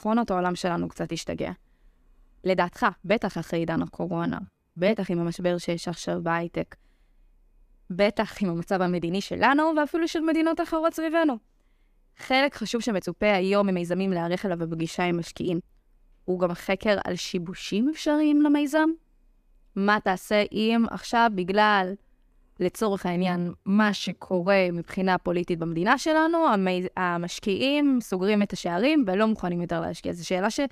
העולם שלנו קצת השתגע. לדעתך, בטח אחרי עידן הקורונה, בטח עם המשבר שיש עכשיו בהייטק, בטח עם המצב המדיני שלנו, ואפילו של מדינות אחרות סביבנו. חלק חשוב שמצופה היום ממיזמים להיערך אליו בפגישה עם משקיעים, הוא גם חקר על שיבושים אפשריים למיזם? מה תעשה אם עכשיו בגלל, לצורך העניין, מה שקורה מבחינה פוליטית במדינה שלנו, המי... המשקיעים סוגרים את השערים ולא מוכנים יותר להשקיע? זו שאלה